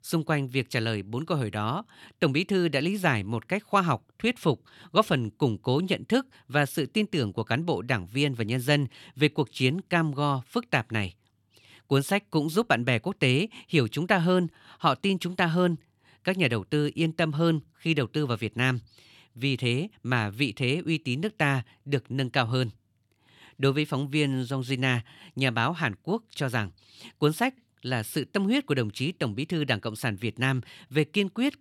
Xung quanh việc trả lời bốn câu hỏi đó, Tổng Bí thư đã lý giải một cách khoa học, thuyết phục, góp phần củng cố nhận thức và sự tin tưởng của cán bộ đảng viên và nhân dân về cuộc chiến cam go phức tạp này. Cuốn sách cũng giúp bạn bè quốc tế hiểu chúng ta hơn, họ tin chúng ta hơn, các nhà đầu tư yên tâm hơn khi đầu tư vào Việt Nam. Vì thế mà vị thế uy tín nước ta được nâng cao hơn. Đối với phóng viên Jong-Jina, nhà báo Hàn Quốc cho rằng, cuốn sách là sự tâm huyết của đồng chí Tổng Bí Thư Đảng Cộng sản Việt Nam về kiên quyết